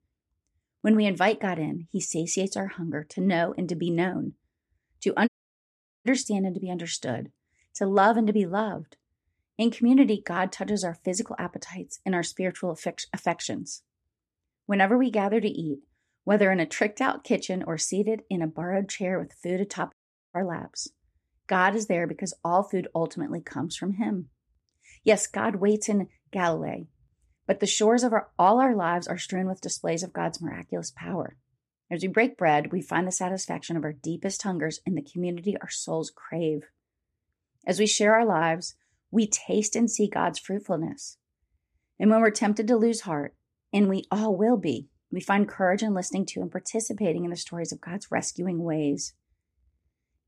When we invite God in, he satiates our hunger to know and to be known, to understand and to be understood, to love and to be loved. In community, God touches our physical appetites and our spiritual affections. Whenever we gather to eat, whether in a tricked out kitchen or seated in a borrowed chair with food atop our laps, God is there because all food ultimately comes from him. Yes, God waits in Galilee, but the shores of our, all our lives are strewn with displays of God's miraculous power. As we break bread, we find the satisfaction of our deepest hungers in the community our souls crave. As we share our lives, we taste and see God's fruitfulness. And when we're tempted to lose heart, and we all will be, we find courage in listening to and participating in the stories of God's rescuing ways.